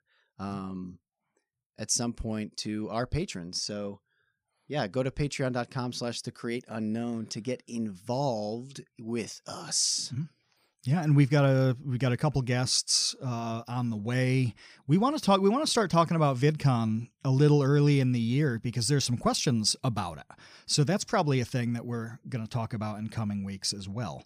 um at some point to our patrons. So yeah, go to patreon.com slash to create unknown to get involved with us. Mm-hmm. Yeah, and we've got a we've got a couple guests uh on the way. We want to talk we want to start talking about VidCon a little early in the year because there's some questions about it. So that's probably a thing that we're gonna talk about in coming weeks as well.